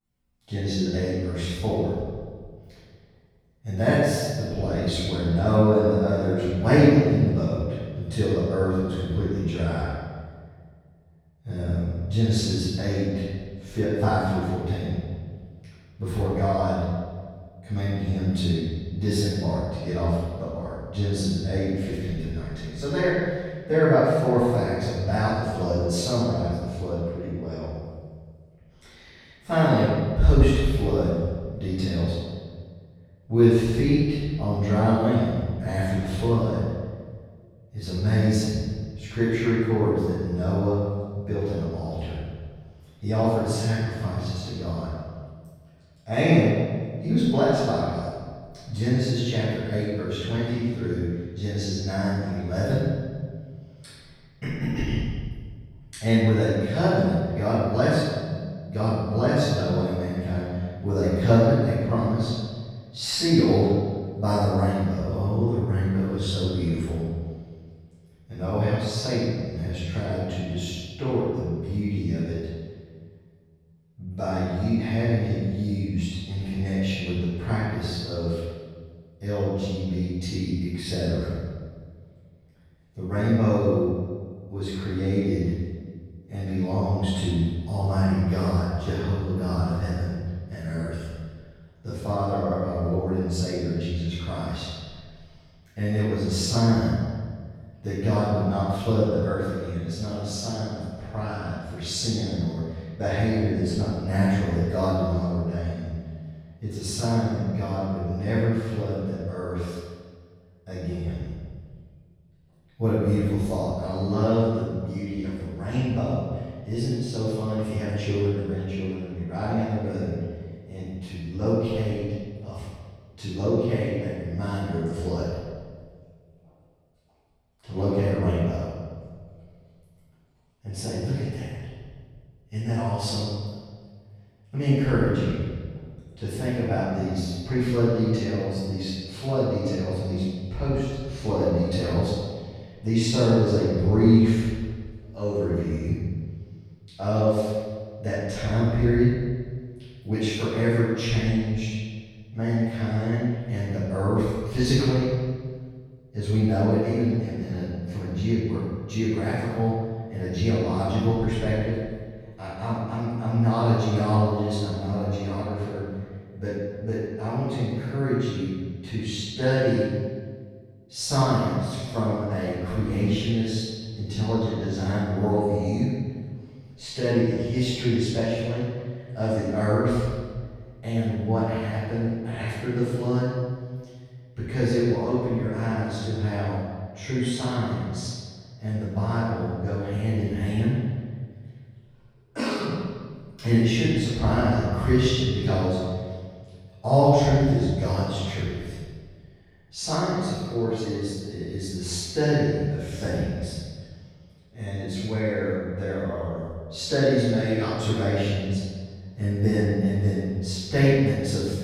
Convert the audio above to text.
And that's the place where Noah and the others waited in the boat until the earth was completely dry. Um, Genesis 8, 5 through 14. Before God commanded him to disembark to get off the ark. Genesis 8:15 through 19. So there there are about four facts about the flood that summarize the flood pretty well. Finally, post-flood details. With feet on dry land after the flood, it's amazing scripture records that Noah built an altar. He offered sacrifices to God and he was blessed by God. Genesis chapter 8, verse 20 through Genesis 9, 11. and with a covenant, God blessed, God blessed Noah and mankind with a covenant, a promise sealed by the rainbow. Oh, the rainbow is so beautiful. And oh, how Satan has tried to distort the beauty of it. By you, having it used in connection with the practice of LGBT, etc., the rainbow was created and belongs to Almighty God, Jehovah God of heaven and earth, the Father of our Lord and Savior, Jesus Christ. And it was a sign. That God would not flood the earth again. It's not a sign of pride for sin or behavior that's not natural that God did not ordain. It's a sign that God would never flood the earth again. What a beautiful thought. I love the beauty of the rainbow. Isn't it so fun if you have children or grandchildren to be riding on the road and to locate, a, to locate a reminder of the flood? To locate a rainbow and say, Look at that. Isn't that awesome? Let me encourage you to think about these pre flood details, these flood details, and these post flood details. These serve as a brief overview of that time period which forever changed mankind and the earth physically. As we know it, even in, in a, from a geogra- geographical and a geological perspective. I, I'm, I'm, I'm not a geologist. I'm not a geographer. But, but I want to encourage you to study science from a creationist, intelligent design worldview. Study the history, especially of the earth and what happened after the flood. Because it will open your eyes to how true science and the Bible go hand in hand. and it shouldn't surprise a Christian because all truth is God's truth. Science, of course, is, is the study of things. And it's where there are studies made, observations, and then, and then statements of